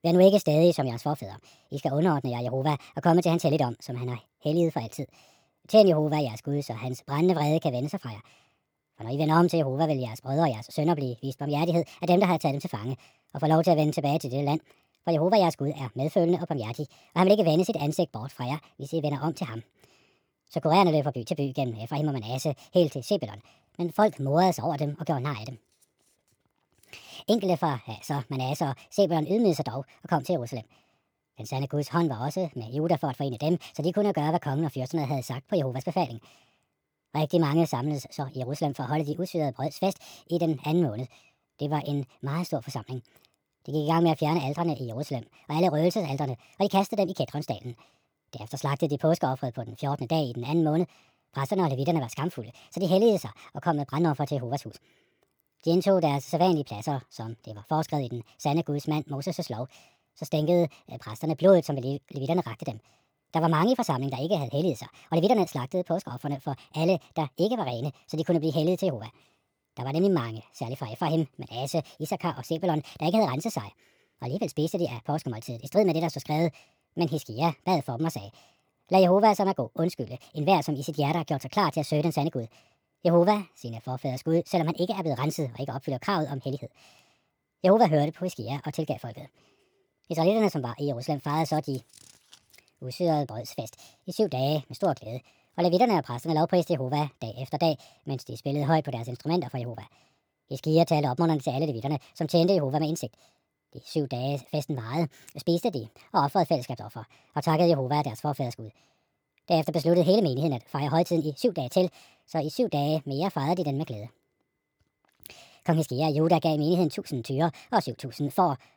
Vær nu ikke stedige som jeres forfædre. I skal underordne jer Jehova og komme til hans helligdom, som han er helliget for altid. Tjen Jehova jeres Gud, så hans brændende vrede kan vende sig fra jer. For når I vender om til Jehova, vil jeres brødre og jeres sønner blive vist på af dem, der har taget dem til fange, og få lov til at vende tilbage til det land, for Jehova, jeres Gud, er medfølende og barmhjertig, og han vil ikke vende sit ansigt bort fra jer, hvis I vender om til ham. Så kurererne løber fra by til by gennem Efraim og Manasse, helt til Sebelon, men folk morede sig over dem og gjorde nej af dem. Enkelte fra ja, så Manasse og Sebelon ydmygede sig dog og kom til Jerusalem. Den sande Guds hånd var også med juder for at forene dem, så de kunne gøre, hvad kongen og fyrsterne havde sagt på Jehovas befaling. Rigtig mange samledes så i Jerusalem for at holde de usyrede brøds fest i den anden måned. Det var en meget stor forsamling. De gik i gang med at fjerne aldrene i Jerusalem og alle røgelsesaldrene, og de kastede dem i Kedronsdalen. Derefter slagtede de påskeoffret på den 14. dag i den anden måned, Præsterne og levitterne var skamfulde, så de helligede sig og kom med brændoffer til Jehovas hus. De indtog deres sædvanlige pladser, som det var foreskrevet i den sande Guds mand Moses' lov, så stænkede præsterne blodet, som levitterne ragte dem. Der var mange i forsamlingen, der ikke havde helliget sig, og levitterne slagtede påskeofferne for alle, der ikke var rene, så de kunne blive helliget til Jehova. Der var nemlig mange, særligt fra Ephraim, Manasse, Isakar og Sebelon, der ikke havde renset sig. Og alligevel spiste de af påskemåltidet i strid med det, der stod skrevet. Men Hiskia bad for dem og sagde, Lad Jehova, som er god, undskylde, en vær, som i sit hjerte har gjort sig klar til at søge den sande Gud. Jehova, sine forfædres Gud, selvom han ikke er blevet renset og ikke opfylder kravet om hellighed. Jehova hørte på Hiskia og tilgav folket. Israelitterne, som var i Jerusalem, fejrede så de usyrede brødsfest i syv dage med stor glæde. Og levitterne og præsterne lovpriste Jehova dag efter dag, mens de spillede højt på deres instrumenter for Jehova. I talte opmunderne til alle levitterne, som tjente Jehova med indsigt. De syv dage festen varede, spiste de og offrede fællesskabsoffer og takkede Jehova deres forfædres Gud. Derefter besluttede hele menigheden at fejre højtiden i syv dage til, så i syv dage mere fejrede de den med glæde. Kong Hiskia og Judah gav menigheden tusind tyre og syv for,